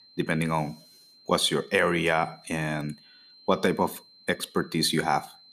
Depending on what's your area and what type of expertise you have